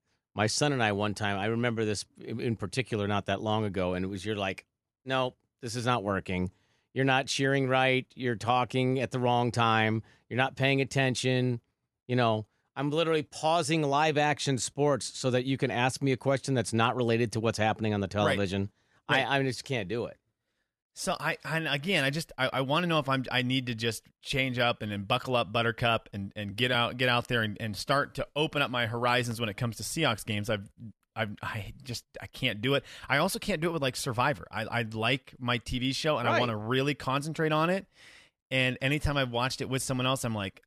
my son and I one time. I remember this in particular not that long ago, and it was you're like. Nope, this is not working you're not cheering right you're talking at the wrong time you're not paying attention you know i'm literally pausing live action sports so that you can ask me a question that's not related to what's happening on the television right. i i just can't do it so i, I again i just i, I want to know if i'm i need to just change up and then buckle up buttercup and and get out get out there and, and start to open up my horizons when it comes to seahawks games i've i I just I can't do it I also can't do it with like survivor i I like my TV show and right. I want to really concentrate on it and anytime I've watched it with someone else I'm like